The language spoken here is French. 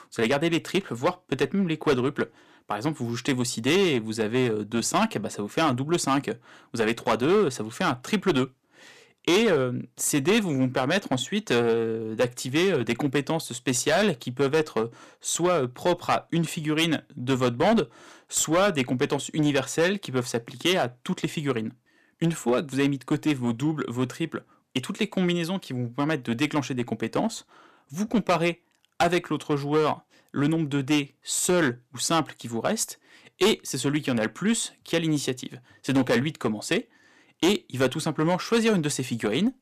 vous allez garder les triples, voire peut-être même les quadruples. Par exemple, vous, vous jetez vos 6 dés et vous avez euh, 2-5, bah, ça vous fait un double 5. Vous avez 3-2, ça vous fait un triple 2. Et euh, ces dés vont vous permettre ensuite euh, d'activer des compétences spéciales qui peuvent être soit propres à une figurine de votre bande, soit des compétences universelles qui peuvent s'appliquer à toutes les figurines. Une fois que vous avez mis de côté vos doubles, vos triples, et toutes les combinaisons qui vont vous permettre de déclencher des compétences. Vous comparez avec l'autre joueur le nombre de dés seuls ou simples qui vous reste, et c'est celui qui en a le plus qui a l'initiative. C'est donc à lui de commencer, et il va tout simplement choisir une de ses figurines,